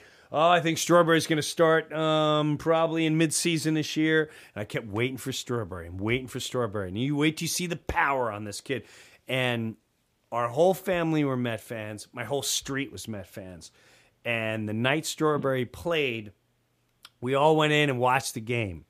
"Oh, I think Strawberry's going to start um, probably in mid-season this year." And I kept waiting for Strawberry. I'm waiting for Strawberry. And you wait till you see the power on this kid. And our whole family were Met fans. My whole street was Met fans. And the night Strawberry played, we all went in and watched the game.